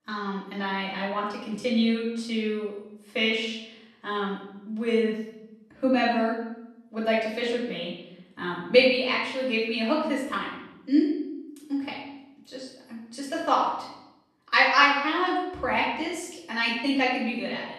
um and i i want to continue to fish um with whomever would like to fish with me? Um, maybe actually gave me a hook this time. Hmm? Okay, just just a thought. I I have practiced and I think I could be good at